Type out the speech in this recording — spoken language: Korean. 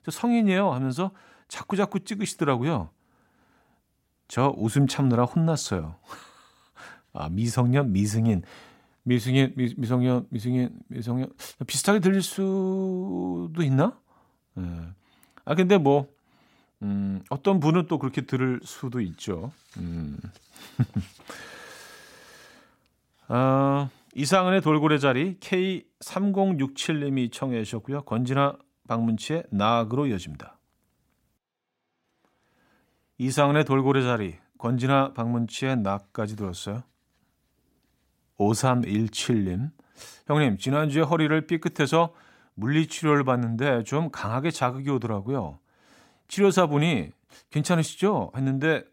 저 성인이에요 하면서 자꾸 자꾸 찍으시더라고요. 저 웃음 참느라 혼났어요. 아, 미성년 미승인. 미승인 미, 미성년 미승인 미성년 비슷하게 들릴 수도 있나? 네. 아 근데 뭐 음, 어떤 분은 또 그렇게 들을 수도 있죠. 음. 어, 이상은의 돌고래자리 K3067님이 청해하셨고요 건진아 방문치의 낙으로 여어집니다 이상은의 돌고래자리 건진아 방문치의 낙까지 들었어요 5317님 형님 지난주에 허리를 삐끗해서 물리치료를 받는데 좀 강하게 자극이 오더라고요 치료사분이 괜찮으시죠 했는데